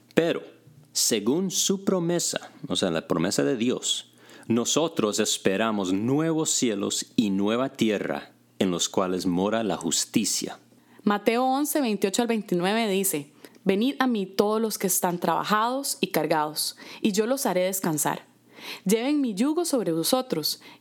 pero... Según su promesa, o sea, la promesa de Dios, nosotros esperamos nuevos cielos y nueva tierra en los cuales mora la justicia. Mateo 11, 28 al 29 dice: Venid a mí todos los que están trabajados y cargados, y yo los haré descansar. Lleven mi yugo sobre vosotros